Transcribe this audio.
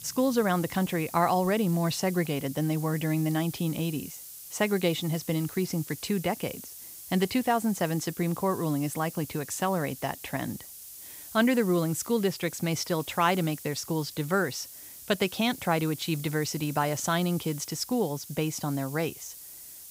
Schools around the country are already more segregated than they were during the 1980s. Segregation has been increasing for two decades, and the 2007 Supreme Court ruling is likely to accelerate that trend. Under the ruling, school districts may still try to make their schools diverse, but they can't try to achieve diversity by assigning kids to schools based on their race.